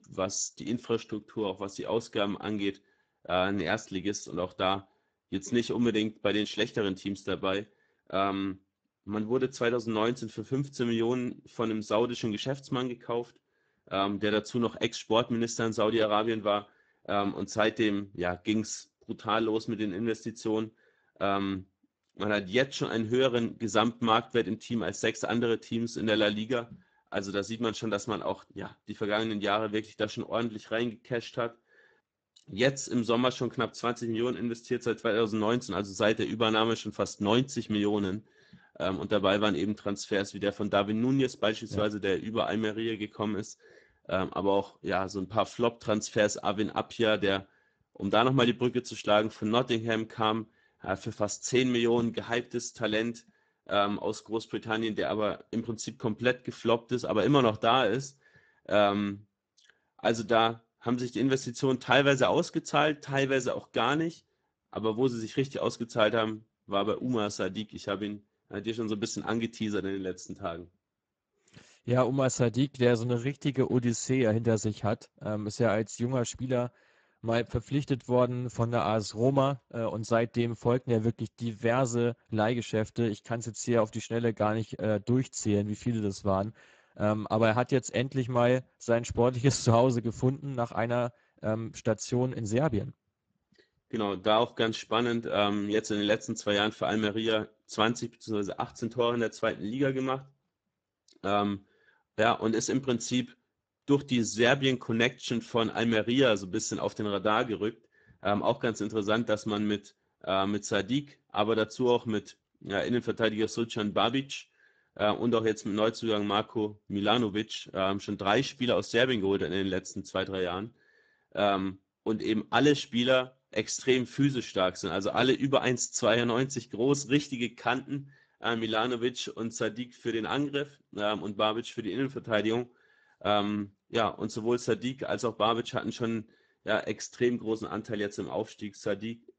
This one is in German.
was die Infrastruktur, auch was die Ausgaben angeht, eine Erstligist. Und auch da jetzt nicht unbedingt bei den schlechteren Teams dabei. Ähm, man wurde 2019 für 15 Millionen von einem saudischen Geschäftsmann gekauft. Um, der dazu noch Ex-Sportminister in Saudi-Arabien war. Um, und seitdem, ja, ging's brutal los mit den Investitionen. Um, man hat jetzt schon einen höheren Gesamtmarktwert im Team als sechs andere Teams in der La Liga. Also da sieht man schon, dass man auch, ja, die vergangenen Jahre wirklich da schon ordentlich reingecasht hat. Jetzt im Sommer schon knapp 20 Millionen investiert seit 2019, also seit der Übernahme schon fast 90 Millionen. Ähm, und dabei waren eben Transfers, wie der von Darwin Nunez beispielsweise, ja. der über Almeria gekommen ist, ähm, aber auch ja so ein paar Flop-Transfers, Arvin Apia, der, um da nochmal die Brücke zu schlagen, von Nottingham kam, ja, für fast 10 Millionen, gehyptes Talent ähm, aus Großbritannien, der aber im Prinzip komplett gefloppt ist, aber immer noch da ist. Ähm, also da haben sich die Investitionen teilweise ausgezahlt, teilweise auch gar nicht, aber wo sie sich richtig ausgezahlt haben, war bei Uma Sadiq, ich habe ihn hat ihr schon so ein bisschen angeteasert in den letzten Tagen? Ja, Omar Sadik, der so eine richtige Odyssee hinter sich hat, ist ja als junger Spieler mal verpflichtet worden von der AS Roma und seitdem folgten ja wirklich diverse Leihgeschäfte. Ich kann es jetzt hier auf die Schnelle gar nicht durchzählen, wie viele das waren. Aber er hat jetzt endlich mal sein sportliches Zuhause gefunden nach einer Station in Serbien. Genau, da auch ganz spannend. Ähm, jetzt in den letzten zwei Jahren für Almeria 20 bzw. 18 Tore in der zweiten Liga gemacht. Ähm, ja, und ist im Prinzip durch die Serbien-Connection von Almeria so ein bisschen auf den Radar gerückt. Ähm, auch ganz interessant, dass man mit äh, mit Sadik, aber dazu auch mit äh, Innenverteidiger Srdjan Babic äh, und auch jetzt mit Neuzugang Marko Milanovic äh, schon drei Spieler aus Serbien geholt hat in den letzten zwei drei Jahren. Ähm, und eben alle Spieler extrem physisch stark sind, also alle über 1,92 groß, richtige Kanten, ähm, Milanovic und Sadik für den Angriff ähm, und Babic für die Innenverteidigung. Ähm, ja, und sowohl Sadik als auch Babic hatten schon ja extrem großen Anteil jetzt im Aufstieg. Sadik